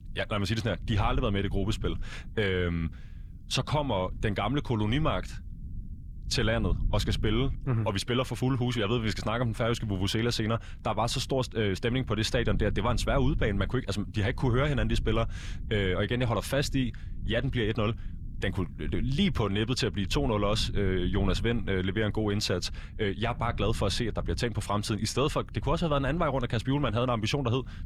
Ja, lad mig sige det sådan her, De har aldrig været med i gruppespil. Øh, så kommer den gamle kolonimagt, til landet og skal spille, mm-hmm. og vi spiller for fuld hus. Jeg ved, at vi skal snakke om den færdige Bovusela senere. Der var så stor st- øh, stemning på det stadion der. Det var en svær udebane. Man kunne ikke, altså, de har ikke kunne høre hinanden, de spiller. Øh, og igen, jeg holder fast i, ja, den bliver 1-0 den kunne lige på nippet til at blive 2-0 også Jonas Ven leverer en god indsats. Jeg er bare glad for at se at der bliver tænkt på fremtiden i stedet for. Det kunne også have været en anden vej rundt at Kasper Juhlman havde en ambition der hed